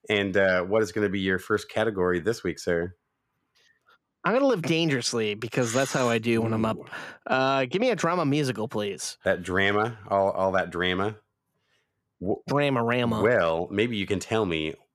And uh, what is going to be your first category this week, sir? I'm going to live dangerously because that's how I do when I'm up. Uh, give me a drama musical, please. That drama, all, all that drama. Well, drama Rama. Well, maybe you can tell me